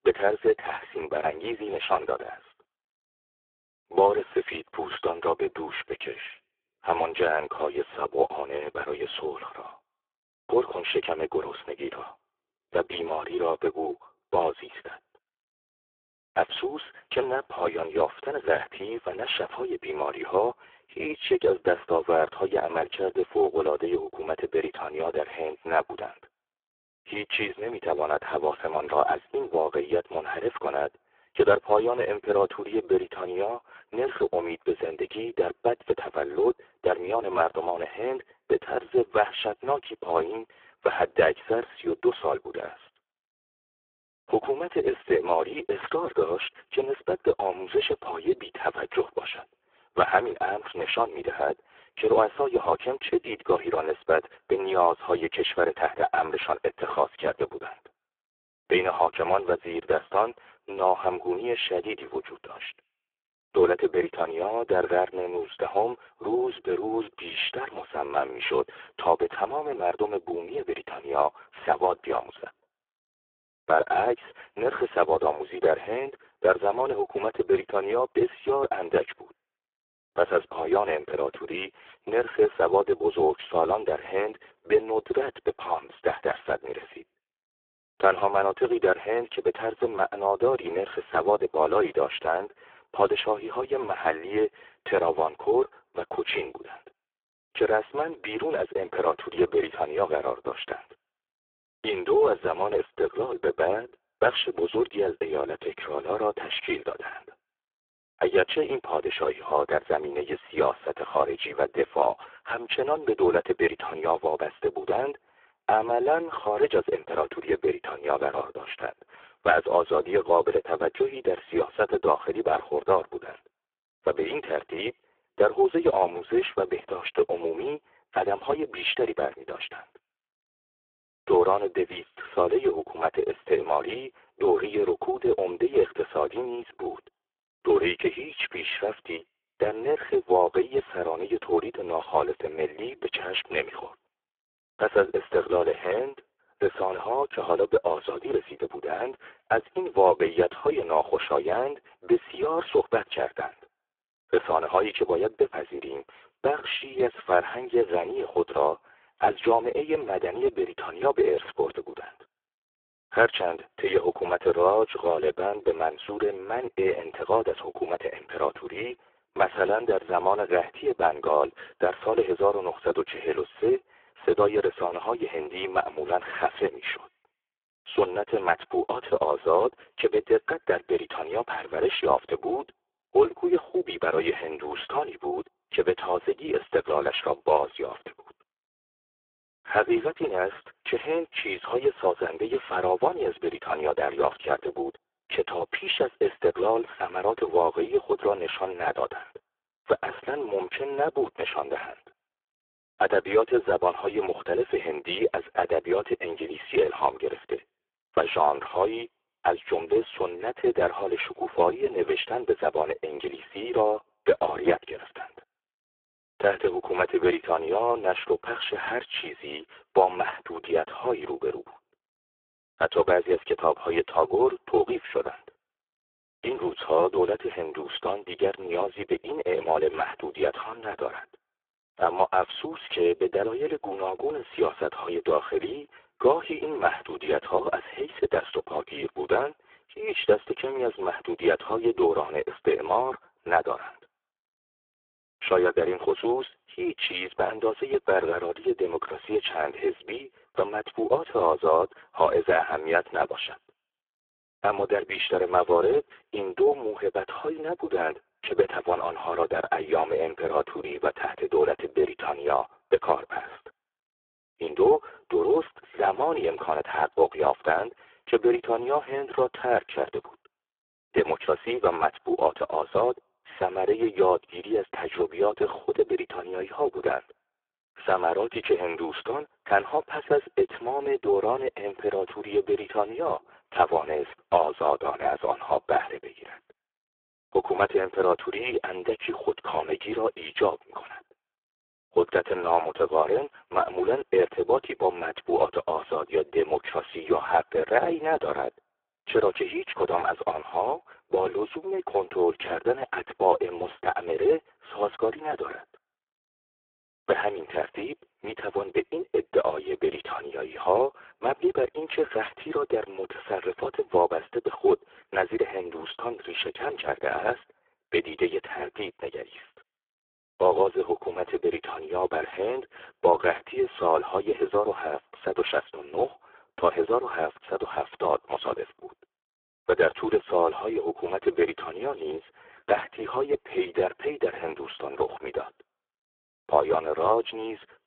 به طرز تحسین برانگیزی نشان داده است. بار سفید پوستان را به دوش بکش. همان جنگ های سب و آنه برای سرخ را. پر کن شکم گرسنگی را و بیماری را بگو بازیستد. افسوس که نه پایان یافتن قحطی و نه شفای بیماری ها هیچ یک از دستاوردهای عملکرد فوق‌العاده حکومت بریتانیا در هند نبودند. هیچ چیز نمیتواند حواسمان را از این واقعیت منحرف کند که در پایان امپراتوری بریتانیا نرخ امید به زندگی در بد و تولد در میان مردمان هند به طرز وحشتناکی پایین و حد اکثر 32 سال بوده است. حکومت استعماری اصرار داشت که نسبت به آموزش پایه بی توجه باشد و همین امر نشان می دهد که رؤسای حاکم چه دیدگاهی را نسبت به نیازهای کشور تحت امرشان اتخاذ کرده بودند. بین حاکمان و زیر دستان ناهمگونی شدیدی وجود داشت. دولت بریتانیا در قرن 19 هم روز به روز بیشتر مصمم می شد تا به تمام مردم بومی بریتانیا سواد بیاموزد. برعکس نرخ سوادآموزی در هند در زمان حکومت بریتانیا بسیار اندک بود. پس از پایان امپراتوری نرخ سواد بزرگ سالان در هند به ندرت به پانزده درصد می رسید. تنها مناطقی در هند که به طرز معناداری نرخ سواد بالایی داشتند، پادشاهی های محلی تراوانکور و کوچین بودند که رسما بیرون از امپراتوری بریتانیا قرار داشتند. این دو از زمان استقلال به بعد بخش بزرگی از ایالت کرالا را تشکیل دادند اگرچه این ها در زمینه سیاست خارجی و دفاع همچنان به دولت بریتانیا وابسته بودند عملاً خارج از امپراتوری بریتانیا قرار داشتند و از آزادی قابل توجهی در سیاست داخلی برخوردار بودند و به این ترتیب در حوزه آموزش و بهداشت عمومی قدمهای بیشتری بر می داشتند. دوران دویست ساله ی حکومت استعماری دوره رکود عمده اقتصادی نیز بود. دوره‌ای که هیچ پیشرفتی در نرخ واقعی سرانه تولید ناخالص ملی به چشم نمی‌خورد. پس از استقلال هند، رسانه ها که حالا به آزادی رسیده بودند، از این واقعیت های ناخوشایند بسیار صحبت کردند. رسانه هایی که باید بپذیریم، بخشی از فرهنگ غنی خود را از جامعه مدنی بریتانیا به ارث برده بودند. هرچند طی حکومت راج غالبا به منظور منع انتقاد از حکومت امپراتوری، مثلا در زمان قحطی بنگال در سال 1943 صدای رسانه های هندی معمولا خفه می شود. سنت مطبوعات آزاد که به دقت در بریتانیا پرورش یافته بود، الگوی خوبی برای هندوستانی بود که به تازگی استقلالش را باز یافته بود. حقیقت این است که هند چیزهای سازنده فراوانی از بریتانیا دریافت کرده بود که تا پیش از استقلال ثمرات واقعی خود را نشان ندادند و اصلا ممکن نبود نشان دهند. ادبیات زبانهای مختلف هندی از ادبیات انگلیسی الهام گرفته و ژانرهایی از جمله سنت در حال شکوفایی نوشتن به زبان انگلیسی را به آریت گرفتند. تحت حکومت بریتانیا نشر و پخش هر چیزی با محدودیت هایی روبرو بود. حتی بعضی از کتاب های تاگور توقیف شدند. این روزها دولت هندوستان دیگر نیازی به این اعمال محدودیت ها ندارد. اما افسوس که به دلایل گوناگون سیاست های داخلی، گاهی این محدودیت ها از حیث دست و پاگیر بودن، هیچ دست کمی از محدودیت های دوران استعمار ندارند. شاید در این خصوص هیچ چیز به اندازه برقراری دموکراسی چند حزبی و مطبوعات آزاد حائز اهمیت نباشد. اما در بیشتر موارد این دو موهبت های نبودند که بتوان آنها را در ایام امپراتوری و تحت دولت بریتانیا به کار بست. این دو درست زمانی امکان تحقق یافتند که بریتانیا هند را ترک کرده بود. دموکراسی و مطبوعات آزاد ثمره یادگیری از تجربیات خود بریتانیایی ها بودند. ثمراتی که هندوستان تنها پس از اتمام دوران امپراتوری بریتانیا توانست آزادانه از آنها بهره بگیرد. حکومت امپراتوری اندکی خودکامگی را ایجاب می کند. قدرت نامتقارن معمولا ارتباطی با مطبوعات آزاد یا دموکراسی یا حق رأی ندارد چرا که هیچ کدام از آنها با لزوم کنترل کردن اتباع مستعمره سازگاری ندارد. به همین ترتیب می توان به این ادعای بریتانیایی ها مبنی بر اینکه قحطی را در متصرفات وابسته به خود نظیر هندوستان ریشکن کرده است به دیده ی تردید نگریست. آغاز حکومت بریتانیا بر هند با قحطی سالهای 1769 تا 1770 مصادف بود و در طول سالهای حکومت بریتانیا نیز قحطیهای های پی در پی در هندوستان رخ میداد. پایان راج نیز